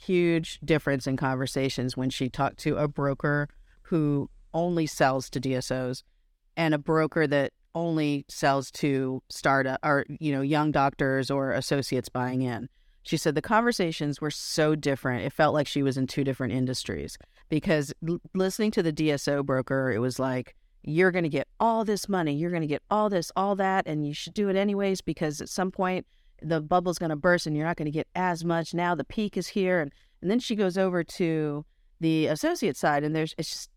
huge difference in conversations when she talked to a broker who only sells to DSOs, and a broker that only sells to startup or you know young doctors or associates buying in. She said the conversations were so different. It felt like she was in two different industries because listening to the DSO broker, it was like you're going to get all this money, you're going to get all this, all that, and you should do it anyways because at some point the bubble's going to burst and you're not going to get as much now the peak is here and, and then she goes over to the associate side and there's it's just